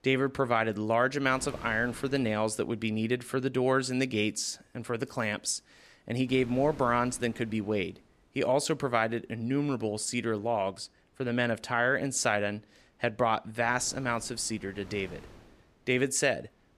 David provided large amounts of iron for the nails that would be needed for the doors and the gates and for the clamps, and he gave more bronze than could be weighed. He also provided innumerable cedar logs, for the men of Tyre and Sidon had brought vast amounts of cedar to David. David said,